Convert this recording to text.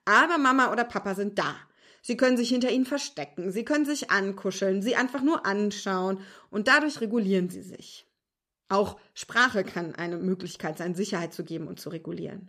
aber Mama oder Papa sind da. Sie können sich hinter ihnen verstecken, sie können sich ankuscheln, sie einfach nur anschauen und dadurch regulieren sie sich. Auch Sprache kann eine Möglichkeit sein, Sicherheit zu geben und zu regulieren.